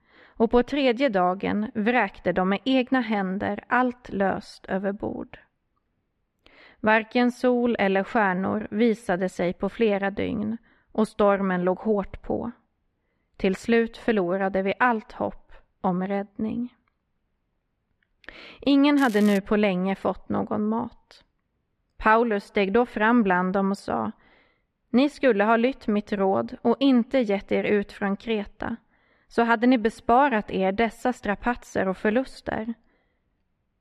och på tredje dagen vräkte de med egna händer allt löst över bord. Varken sol eller stjärnor visade sig på flera dygn och stormen låg hårt på. Till slut förlorade vi allt hopp om räddning. Ingen hade nu på länge fått någon mat. Paulus steg då fram bland dem och sa Ni skulle ha lytt mitt råd och inte gett er ut från Kreta så hade ni besparat er dessa strapatser och förluster.